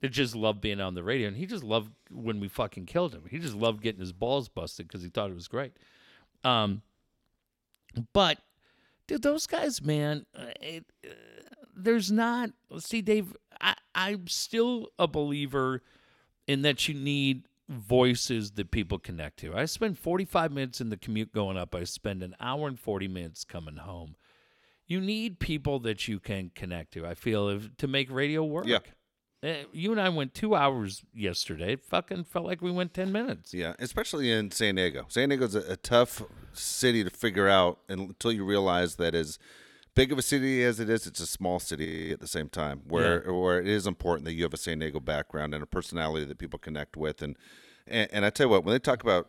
It just loved being on the radio, and he just loved when we fucking killed him. He just loved getting his balls busted because he thought it was great. Um But dude, those guys, man, it, it, there's not. See, Dave, I, I'm still a believer in that you need voices that people connect to. I spend 45 minutes in the commute going up. I spend an hour and 40 minutes coming home. You need people that you can connect to. I feel if, to make radio work. Yeah. You and I went two hours yesterday. It fucking felt like we went ten minutes. Yeah, especially in San Diego. San Diego is a, a tough city to figure out until you realize that as big of a city as it is, it's a small city at the same time. Where yeah. where it is important that you have a San Diego background and a personality that people connect with and. And I tell you what, when they talk about